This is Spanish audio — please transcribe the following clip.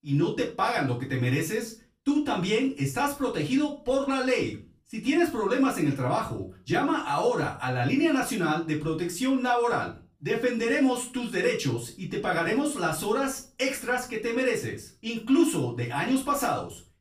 y no te pagan lo que te mereces, tú también estás protegido por la ley. Si tienes problemas en el trabajo, llama ahora a la Línea Nacional de Protección Laboral. Defenderemos tus derechos y te pagaremos las horas extras que te mereces. Incluso de años pasados,